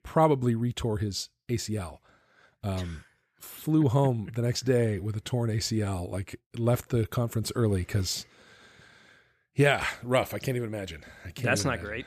probably retore his ACL um, flew home the next day with a torn ACL, like left the conference early. Cause yeah, rough. I can't even imagine. I can't. That's even not imagine. great.